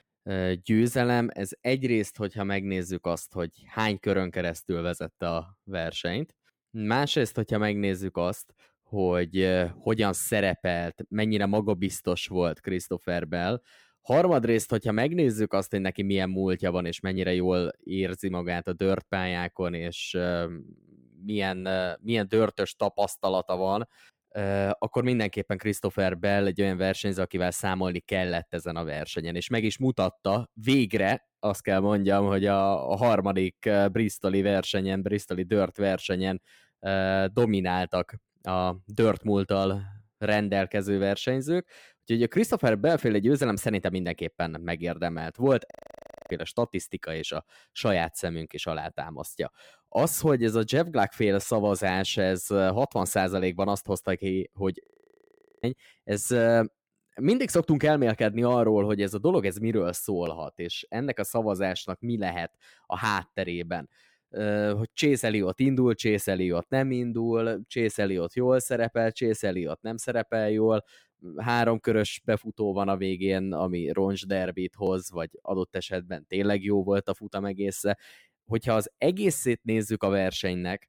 győzelem, ez egyrészt, hogyha megnézzük azt, hogy hány körön keresztül vezette a versenyt, másrészt, hogyha megnézzük azt, hogy hogyan szerepelt, mennyire magabiztos volt Christopher Bell, Harmadrészt, hogyha megnézzük azt, hogy neki milyen múltja van, és mennyire jól érzi magát a dörtpályákon, és uh, milyen, uh, milyen dörtös tapasztalata van, uh, akkor mindenképpen Christopher Bell egy olyan versenyző, akivel számolni kellett ezen a versenyen. És meg is mutatta, végre azt kell mondjam, hogy a, a harmadik uh, Brisztoli versenyen, Brisztoli Dört versenyen uh, domináltak a dört múltal rendelkező versenyzők. Úgyhogy a Christopher fél egy győzelem szerintem mindenképpen megérdemelt volt, mindenféle statisztika és a saját szemünk is alátámasztja. Az, hogy ez a Jeff Gluck fél szavazás, ez 60%-ban azt hozta ki, hogy verseny, ez... Mindig szoktunk elmélkedni arról, hogy ez a dolog, ez miről szólhat, és ennek a szavazásnak mi lehet a hátterében hogy csészeli ott indul, csészeli ott nem indul, csészeli ott jól szerepel, csészeli ott nem szerepel jól, háromkörös befutó van a végén, ami roncs derbíthoz, hoz, vagy adott esetben tényleg jó volt a futam egésze. Hogyha az egészét nézzük a versenynek,